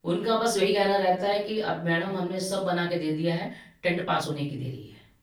उनका बस यही कहना रहता है कि अब मैडम हमने सब बना के दे दिया है टेंडर पास होने की दे है